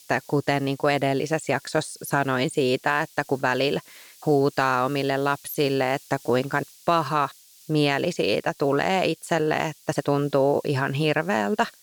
kuten niin kuin edellisessä jaksossa sanoin siitä, että kun välillä huutaa omille lapsille, että kuinka paha mieli siitä tulee itselle, että se tuntuu ihan hirveältä,